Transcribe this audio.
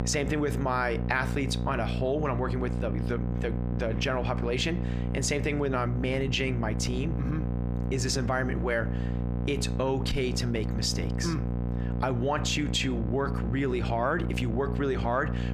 Same thing with my athletes on a whole. When I'm working with the the the, the general population, and same thing when I'm managing my team, mm-hmm. is this environment where it's okay to make mistakes. Mm. I want you to work really hard. If you work really hard,